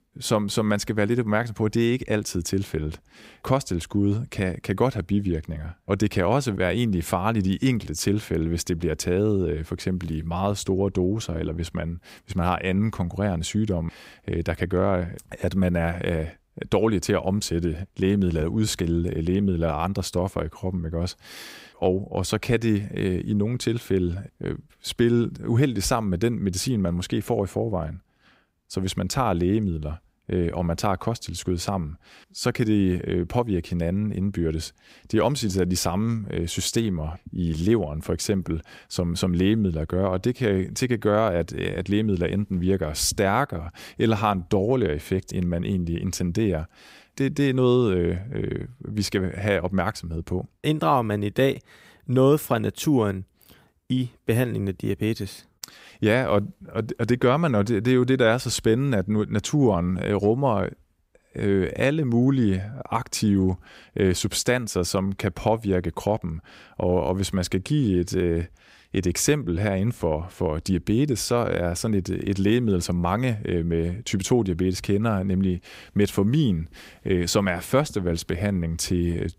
som, som man skal være lidt opmærksom på, at det er ikke altid tilfældet. Kostelskud kan, kan godt have bivirkninger, og det kan også være egentlig farligt i enkelte tilfælde, hvis det bliver taget for eksempel i meget store doser, eller hvis man hvis man har anden konkurrerende sygdom, der kan gøre at man er dårlig til at omsætte lægemiddel, eller udskille lægemidler, eller andre stoffer i kroppen, ikke også. Og og så kan det i nogle tilfælde spille uheldigt sammen med den medicin man måske får i forvejen. Så hvis man tager lægemidler og man tager kosttilskud sammen, så kan det påvirke hinanden indbyrdes. Det er af de samme systemer i leveren, for eksempel, som, som lægemidler gør, og det kan, det kan gøre, at, at lægemidler enten virker stærkere eller har en dårligere effekt, end man egentlig intenderer. Det, det er noget, øh, øh, vi skal have opmærksomhed på. Inddrager man i dag noget fra naturen i behandlingen af diabetes? Ja, og og det gør man, og det er jo det der er så spændende, at naturen rummer alle mulige aktive substanser, som kan påvirke kroppen. og hvis man skal give et et eksempel her inden for, for, diabetes, så er sådan et, et lægemiddel, som mange øh, med type 2-diabetes kender, nemlig metformin, øh, som er førstevalgsbehandling til